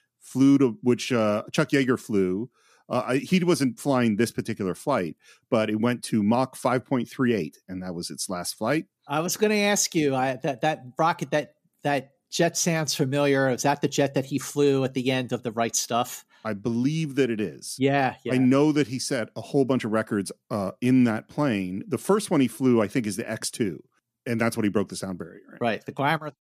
flew to, which uh, Chuck Yeager flew. Uh, he wasn't flying this particular flight but it went to mach 5.38 and that was its last flight i was going to ask you I, that that rocket that, that jet sounds familiar is that the jet that he flew at the end of the right stuff i believe that it is yeah, yeah. i know that he set a whole bunch of records uh, in that plane the first one he flew i think is the x2 and that's what he broke the sound barrier in. right the glamour of